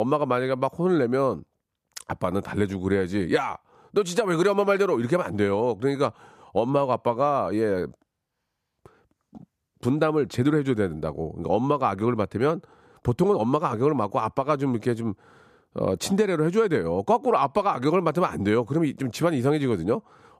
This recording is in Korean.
만약에 막 혼을 내면 아빠는 달래주고 그래야지. 야! 너 진짜 왜 그래? 엄마 말대로! 이렇게 하면 안 돼요. 그러니까. 엄마하고 아빠가, 예, 분담을 제대로 해줘야 된다고. 그러니까 엄마가 악역을 맡으면, 보통은 엄마가 악역을 맡고 아빠가 좀 이렇게 좀, 어, 친대레로 해줘야 돼요. 거꾸로 아빠가 악역을 맡으면 안 돼요. 그러면 좀 집안이 이상해지거든요.